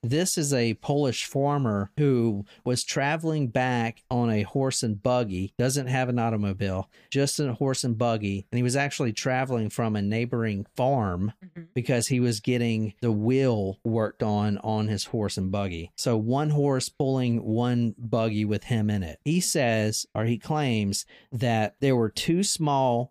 This is a Polish farmer who was traveling back on a horse and buggy, doesn't have an automobile, just in a horse and buggy. And he was actually traveling from a neighboring farm because he was getting the wheel worked on on his horse and buggy. So one horse pulling one buggy with him in it he says or he claims that there were two small